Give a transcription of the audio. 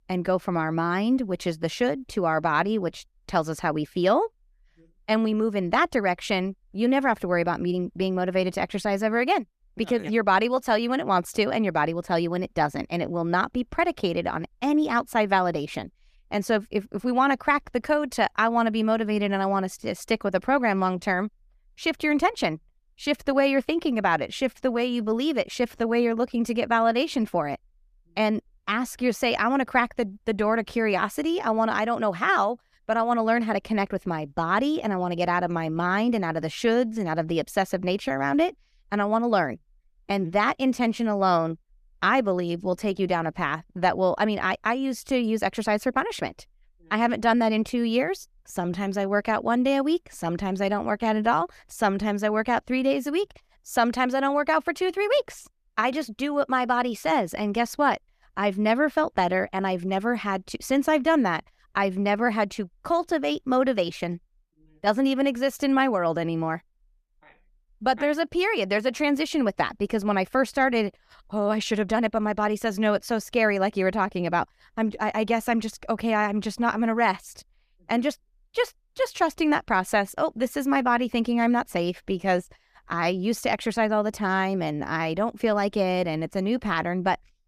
and go from our mind, which is the should, to our body, which tells us how we feel, and we move in that direction, you never have to worry about being, being motivated to exercise ever again, because oh, yeah. your body will tell you when it wants to, and your body will tell you when it doesn't, and it will not be predicated on any outside validation. And so, if if, if we want to crack the code to I want to be motivated and I want st- to stick with a program long term, shift your intention shift the way you're thinking about it shift the way you believe it shift the way you're looking to get validation for it and ask your say i want to crack the, the door to curiosity i want to i don't know how but i want to learn how to connect with my body and i want to get out of my mind and out of the shoulds and out of the obsessive nature around it and i want to learn and that intention alone i believe will take you down a path that will i mean i i used to use exercise for punishment I haven't done that in two years. Sometimes I work out one day a week. Sometimes I don't work out at all. Sometimes I work out three days a week. Sometimes I don't work out for two, or three weeks. I just do what my body says. And guess what? I've never felt better. And I've never had to, since I've done that, I've never had to cultivate motivation. Doesn't even exist in my world anymore. But there's a period, there's a transition with that because when I first started, oh, I should have done it, but my body says no, it's so scary. Like you were talking about, I'm, I, I guess I'm just okay. I'm just not. I'm gonna rest, and just, just, just trusting that process. Oh, this is my body thinking I'm not safe because I used to exercise all the time and I don't feel like it, and it's a new pattern. But